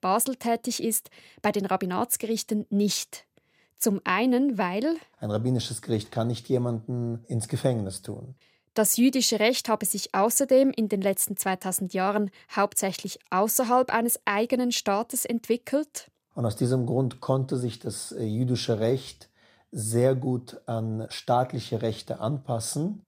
Basel tätig ist, bei den Rabbinatsgerichten nicht. Zum einen, weil ein rabbinisches Gericht kann nicht jemanden ins Gefängnis tun. Das jüdische Recht habe sich außerdem in den letzten 2000 Jahren hauptsächlich außerhalb eines eigenen Staates entwickelt. Und aus diesem Grund konnte sich das jüdische Recht sehr gut an staatliche Rechte anpassen.